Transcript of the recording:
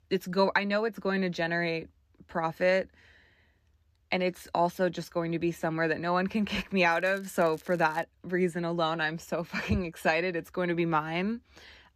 it's go i know it's going to generate profit and it's also just going to be somewhere that no one can kick me out of so for that reason alone i'm so fucking excited it's going to be mine